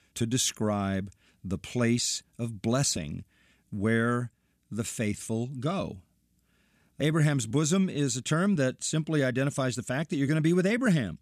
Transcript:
to describe the place of blessing where the faithful go. Abraham's bosom is a term that simply identifies the fact that you're going to be with Abraham.